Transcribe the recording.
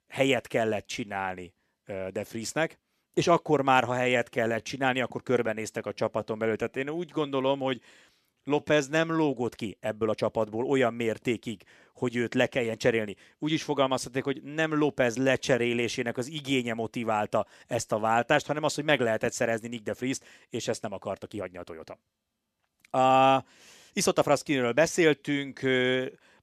helyet kellett csinálni de Friesnek. És akkor már, ha helyet kellett csinálni, akkor körbenéztek a csapaton belőle. Tehát én úgy gondolom, hogy López nem lógott ki ebből a csapatból olyan mértékig, hogy őt le kelljen cserélni. Úgy is fogalmazhatnék, hogy nem López lecserélésének az igénye motiválta ezt a váltást, hanem az, hogy meg lehetett szerezni Nick de Friest, és ezt nem akarta kihagyni a Toyota. A... Iszotta beszéltünk,